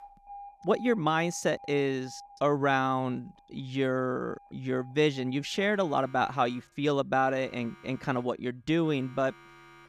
what your mindset is around your your vision you've shared a lot about how you feel about it and, and kind of what you're doing but